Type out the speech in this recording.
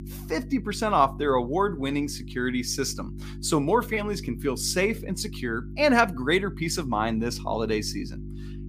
50% off their award-winning security system so more families can feel safe and secure and have greater peace of mind this holiday season.